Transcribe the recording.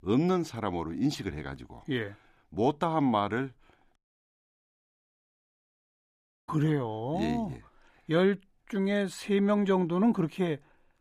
없는 사람으로 인식을 해가지고 예. 못한 다 말을 그래요. 예예. 10 중에 3명 정도는 그렇게